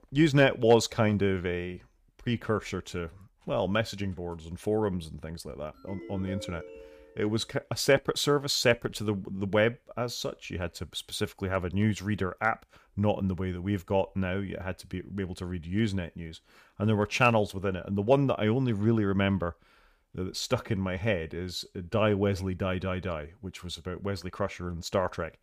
Usenet was kind of a precursor to well, messaging boards and forums and things like that on, on the internet. It was a separate service, separate to the the web as such. You had to specifically have a news reader app, not in the way that we've got now. You had to be able to read Usenet news, and there were channels within it. and The one that I only really remember that stuck in my head is "Die Wesley, die, die, die," which was about Wesley Crusher and Star Trek.